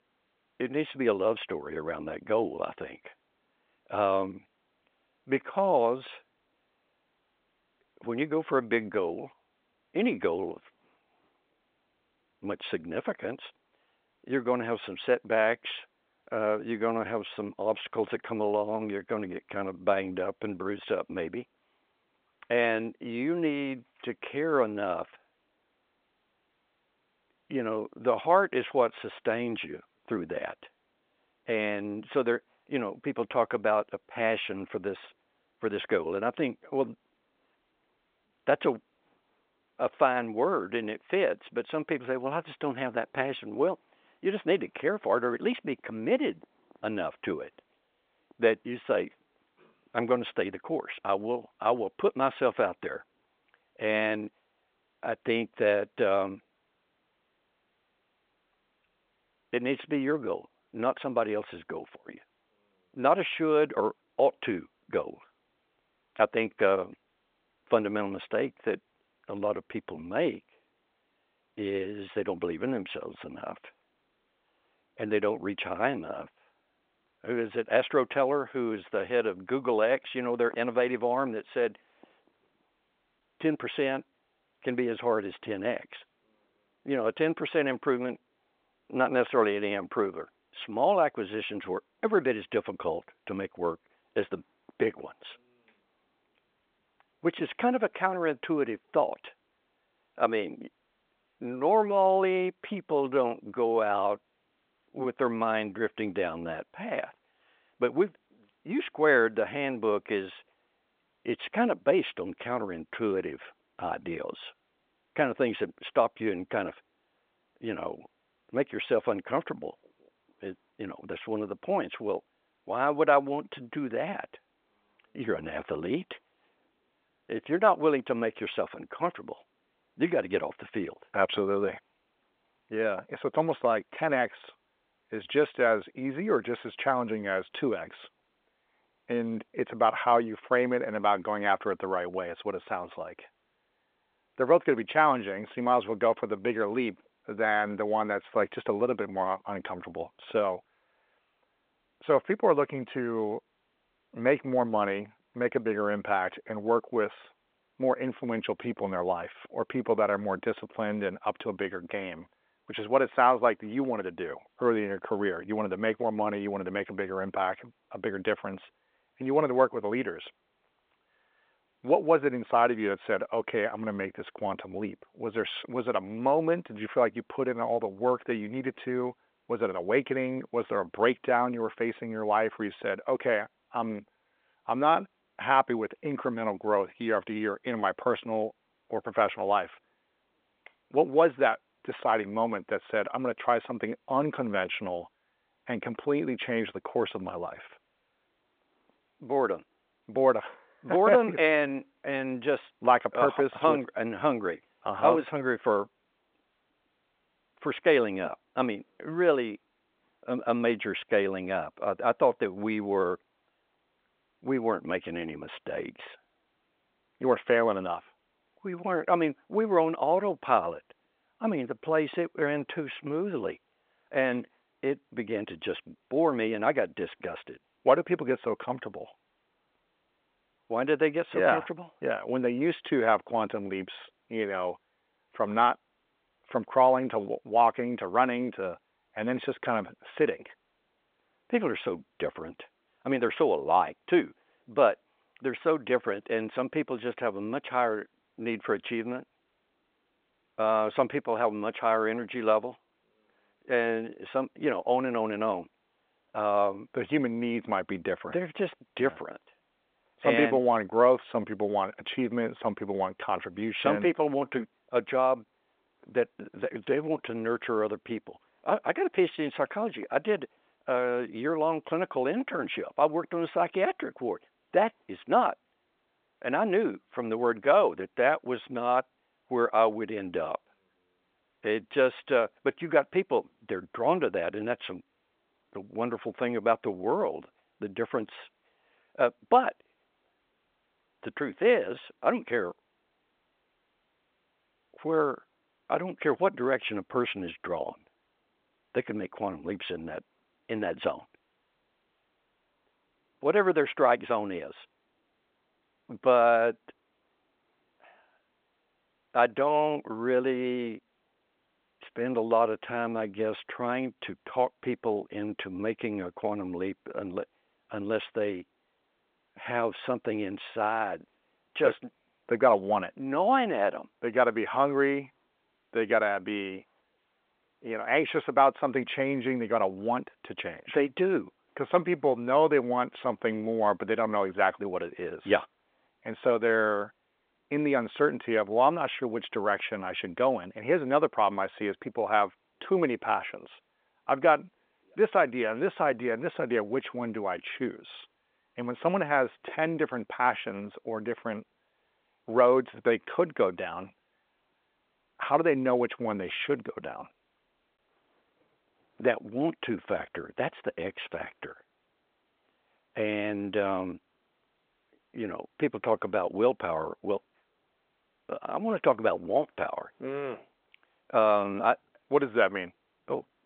it needs to be a love story around that goal. I think. Um, because when you go for a big goal, any goal of much significance, you're going to have some setbacks. Uh, you're going to have some obstacles that come along. You're going to get kind of banged up and bruised up, maybe. And you need to care enough. You know, the heart is what sustains you through that, and so there you know, people talk about a passion for this, for this goal. and i think, well, that's a, a fine word, and it fits. but some people say, well, i just don't have that passion. well, you just need to care for it or at least be committed enough to it that you say, i'm going to stay the course. i will, I will put myself out there. and i think that um, it needs to be your goal, not somebody else's goal for you. Not a should or ought to go. I think a fundamental mistake that a lot of people make is they don't believe in themselves enough and they don't reach high enough. Is it Astro Astroteller, who is the head of Google X, you know, their innovative arm that said 10% can be as hard as 10x? You know, a 10% improvement, not necessarily any improver. Small acquisitions were every bit as difficult to make work as the big ones which is kind of a counterintuitive thought i mean normally people don't go out with their mind drifting down that path but we've, you squared the handbook is it's kind of based on counterintuitive ideals kind of things that stop you and kind of you know make yourself uncomfortable you know, that's one of the points. Well, why would I want to do that? You're an athlete. If you're not willing to make yourself uncomfortable, you got to get off the field. Absolutely. Yeah. So it's almost like 10X is just as easy or just as challenging as 2X. And it's about how you frame it and about going after it the right way. It's what it sounds like. They're both going to be challenging. So you might as well go for the bigger leap than the one that's like just a little bit more uncomfortable. So, so if people are looking to make more money, make a bigger impact and work with more influential people in their life or people that are more disciplined and up to a bigger game, which is what it sounds like that you wanted to do early in your career, you wanted to make more money, you wanted to make a bigger impact, a bigger difference, and you wanted to work with the leaders. What was it inside of you that said, okay, I'm going to make this quantum leap? Was there, was it a moment? Did you feel like you put in all the work that you needed to? Was it an awakening? Was there a breakdown you were facing in your life where you said, "Okay, I'm, I'm not happy with incremental growth year after year in my personal or professional life." What was that deciding moment that said, "I'm going to try something unconventional, and completely change the course of my life." Boredom, boredom, boredom, and and just lack of uh, purpose, hungry with- and hungry. Uh-huh. I was hungry for. For scaling up, I mean, really, a, a major scaling up. I, I thought that we were, we weren't making any mistakes. You weren't failing enough. We weren't. I mean, we were on autopilot. I mean, the place it we're too smoothly, and it began to just bore me, and I got disgusted. Why do people get so comfortable? Why did they get so yeah. comfortable? Yeah, when they used to have quantum leaps, you know, from not from crawling to walking to running to and then it's just kind of sitting people are so different i mean they're so alike too but they're so different and some people just have a much higher need for achievement uh, some people have a much higher energy level and some you know on and on and on um, the human needs might be different they're just different yeah. some and people want growth some people want achievement some people want contribution some people want to a job that they want to nurture other people. I got a PhD in psychology. I did a year-long clinical internship. I worked on a psychiatric ward. That is not, and I knew from the word go that that was not where I would end up. It just. Uh, but you got people; they're drawn to that, and that's a, a wonderful thing about the world. The difference, uh, but the truth is, I don't care where. I don't care what direction a person is drawn. They can make quantum leaps in that, in that zone. Whatever their strike zone is. But I don't really spend a lot of time, I guess, trying to talk people into making a quantum leap unle- unless they have something inside. Just they, n- they've got to want it. Gnawing at them. They've got to be hungry they got to be you know anxious about something changing they got to want to change they do cuz some people know they want something more but they don't know exactly what it is yeah and so they're in the uncertainty of well i'm not sure which direction i should go in and here's another problem i see is people have too many passions i've got this idea and this idea and this idea which one do i choose and when someone has 10 different passions or different roads that they could go down how do they know which one they should go down? that want-to factor, that's the x-factor. and, um, you know, people talk about willpower. well, i want to talk about want power. Mm. Um, I, what does that mean? oh,